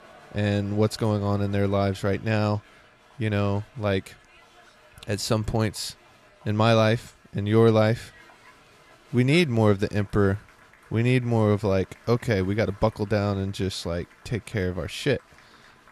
and what's going on in their lives right now. You know, like at some points in my life, in your life, we need more of the Emperor. We need more of, like, okay, we got to buckle down and just like take care of our shit.